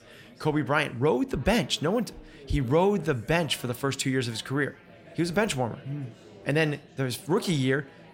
Kobe Bryant rode the bench. No one t- he rode the bench for the first two years of his career, he was a bench warmer. Mm. And then there's rookie year